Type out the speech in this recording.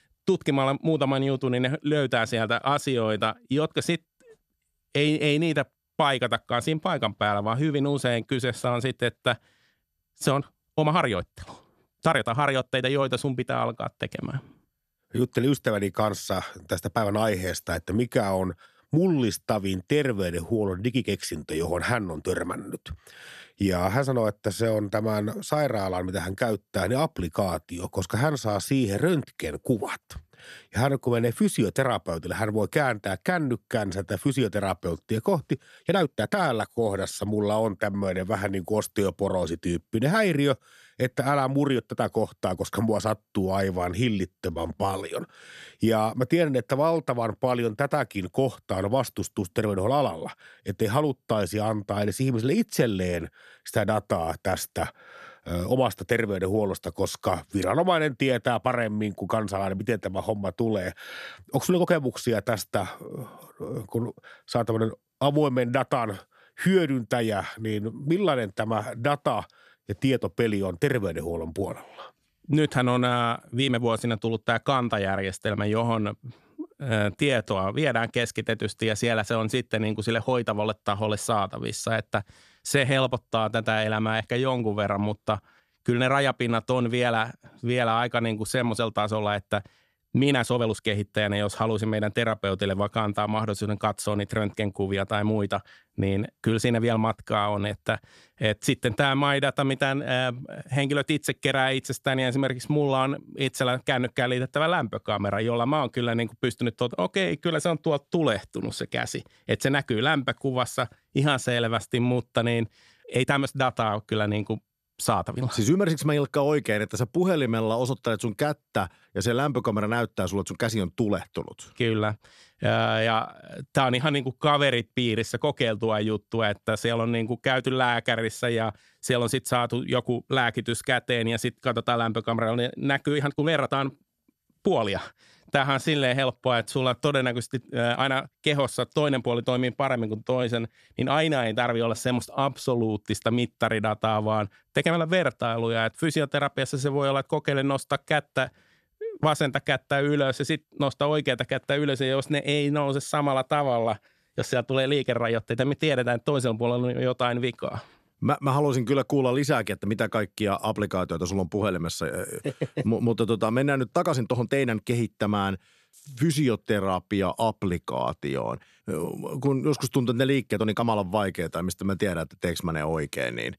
tutkimalla muutaman jutun, niin ne löytää sieltä asioita, jotka sitten ei, ei niitä paikatakaan siinä paikan päällä, vaan hyvin usein kyseessä on sitten, että se on oma harjoittelu. Tarjota harjoitteita, joita sun pitää alkaa tekemään. Juttelin ystäväni kanssa tästä päivän aiheesta, että mikä on mullistavin terveydenhuollon digikeksintö, johon hän on törmännyt. Ja hän sanoi, että se on tämän sairaalan, mitä hän käyttää, niin applikaatio, koska hän saa siihen röntgenkuvat. Ja hän, kun menee fysioterapeutille, hän voi kääntää kännykkäänsä tätä fysioterapeuttia kohti ja näyttää täällä kohdassa, mulla on tämmöinen vähän niin kosteoporoosityyppinen häiriö, että älä murjo tätä kohtaa, koska mua sattuu aivan hillittömän paljon. Ja mä tiedän, että valtavan paljon tätäkin kohtaan vastustus terveydenhuollon alalla, että ei haluttaisi antaa edes ihmiselle itselleen sitä dataa tästä omasta terveydenhuollosta, koska viranomainen tietää paremmin kuin kansalainen, miten tämä homma tulee. Onko sinulla kokemuksia tästä, kun saa avoimen datan hyödyntäjä, niin millainen tämä data ja tietopeli on terveydenhuollon puolella? Nythän on viime vuosina tullut tämä kantajärjestelmä, johon tietoa viedään keskitetysti ja siellä se on sitten niin kuin sille hoitavalle taholle saatavissa, että se helpottaa tätä elämää ehkä jonkun verran, mutta kyllä ne rajapinnat on vielä, vielä, aika niin kuin semmoisella tasolla, että minä sovelluskehittäjänä, jos halusi meidän terapeutille vaikka antaa mahdollisuuden katsoa niitä röntgenkuvia tai muita, niin kyllä siinä vielä matkaa on. Että, että sitten tämä maidata, mitä henkilöt itse kerää itsestään, niin esimerkiksi mulla on itsellä kännykkään liitettävä lämpökamera, jolla mä oon kyllä niin kuin pystynyt tuota, okei, okay, kyllä se on tuolla tulehtunut se käsi. Että se näkyy lämpökuvassa ihan selvästi, mutta niin ei tämmöistä dataa ole kyllä niin kuin saatavilla. Siis ymmärsikö mä Ilkka, oikein, että sä puhelimella osoittelet sun kättä ja se lämpökamera näyttää sulle, että sun käsi on tulehtunut. Kyllä. Ja, ja, tää on ihan niinku kaverit piirissä kokeiltua juttu, että siellä on niinku käyty lääkärissä ja siellä on sit saatu joku lääkitys käteen ja sit katsotaan lämpökameralla, niin näkyy ihan kun verrataan puolia. Tähän on silleen helppoa, että sulla todennäköisesti aina kehossa toinen puoli toimii paremmin kuin toisen, niin aina ei tarvi olla semmoista absoluuttista mittaridataa, vaan tekemällä vertailuja. Että fysioterapiassa se voi olla, että kokeile nostaa kättä, vasenta kättä ylös ja sitten nostaa oikeaa kättä ylös, ja jos ne ei nouse samalla tavalla, jos siellä tulee liikerajoitteita, me tiedetään, että toisella puolella on jotain vikaa. Mä, mä, haluaisin kyllä kuulla lisääkin, että mitä kaikkia applikaatioita sulla on puhelimessa. M- mutta tota, mennään nyt takaisin tuohon teidän kehittämään fysioterapia-applikaatioon. Kun joskus tuntuu, että ne liikkeet on niin kamalan vaikeita, mistä mä tiedän, että teekö mä ne oikein, niin,